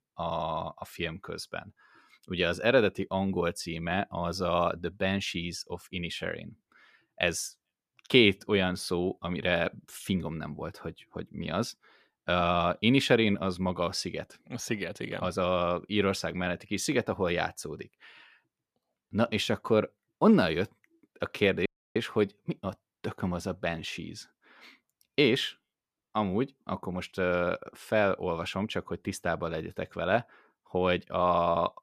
a, a film közben. Ugye az eredeti angol címe az a The Banshees of Inisherin. Ez két olyan szó, amire fingom nem volt, hogy, hogy mi az. Inisherin az maga a sziget. A sziget, igen. Az a Írország melletti sziget, ahol játszódik. Na, és akkor onnan jött a kérdés, hogy mi a tököm az a Banshees? És amúgy, akkor most felolvasom, csak hogy tisztában legyetek vele, hogy a,